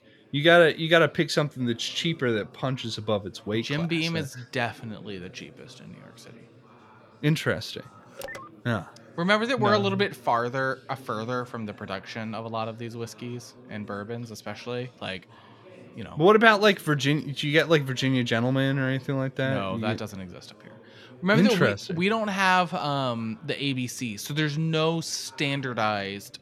you gotta you gotta pick something that's cheaper that punches above its weight. Jim class, Beam then. is definitely the cheapest in New York City. Interesting. Yeah. Remember that None. we're a little bit farther a further from the production of a lot of these whiskeys and bourbons, especially like, you know. But what about like Virginia? Do you get like Virginia Gentleman or anything like that? No, you that get... doesn't exist up here. Remember the we, we don't have um the ABC. So there's no standardized